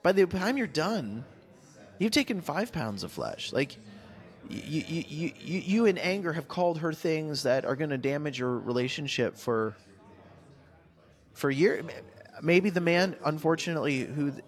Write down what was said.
by the time you are done, you've taken five pounds of flesh. Like you, you, you, you, you, in anger, have called her things that are gonna damage your relationship for for years. Maybe the man, unfortunately, who